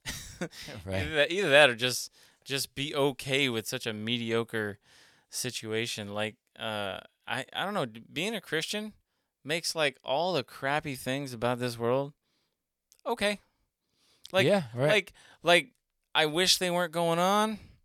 right. either, that, either that or just just be okay with such a mediocre situation. like, uh, I, I don't know, being a christian makes like all the crappy things about this world okay. like, yeah, right. like, like i wish they weren't going on.